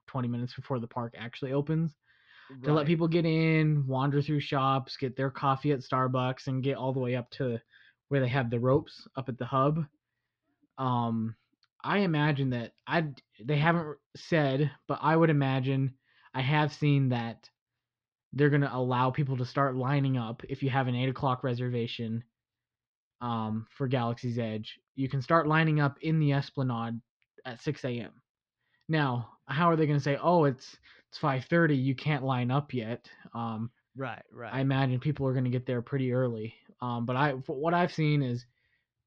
20 minutes before the park actually opens right. to let people get in wander through shops get their coffee at starbucks and get all the way up to where they have the ropes up at the hub um, I imagine that I they haven't said, but I would imagine I have seen that they're gonna allow people to start lining up if you have an eight o'clock reservation. Um, for Galaxy's Edge, you can start lining up in the Esplanade at six a.m. Now, how are they gonna say, oh, it's it's five thirty, you can't line up yet? Um, right, right. I imagine people are gonna get there pretty early. Um, but I what I've seen is,